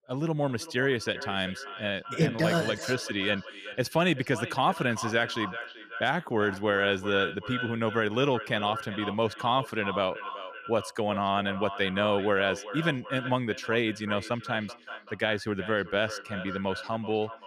a little more mysterious at times. And, it and does. like electricity, and it's funny because the confidence is actually backwards. Whereas the the people who know very little can often be the most confident about what's going on and what they know. Whereas even among the trades, you know, sometimes the guys who are the very best can be the most humble